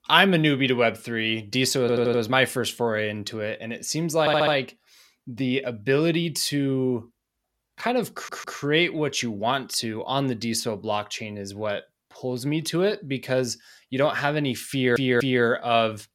I'm a newbie to web three, DSO is my first foray into it, and it seems like. The ability to kind of create what you want to on the DeSo blockchain is what pulls me to it because you don't have any fear of